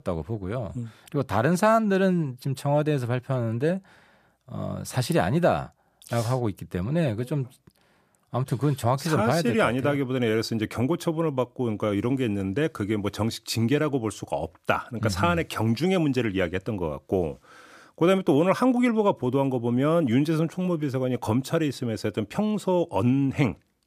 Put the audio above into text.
보고요. 음. 그리고 다른 사안들은 지금 청와대에서 발표하는데 어, 사실이 아니다라고 하고 있기 때문에 그좀 아무튼 그건 정확히 좀 봐야 돼 사실이 아니다기보다는 예를 서 이제 경고 처분을 받고 그러니까 이런 게 있는데 그게 뭐 정식 징계라고 볼 수가 없다. 그러니까 음. 사안의 경중의 문제를 이야기했던 것 같고. 그다음에 또 오늘 한국일보가 보도한 거 보면 윤재선 총무비서관이 검찰에 있으면서 했던 평소 언행